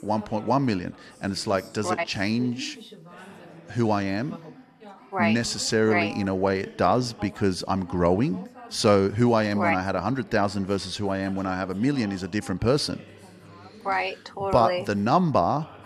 one point one million, and it's like, does right. it change who I am right. necessarily right. in a way? It does because I'm growing. So who I am right. when I had hundred thousand versus who I am when I have a million is a different person. Right. Totally. But the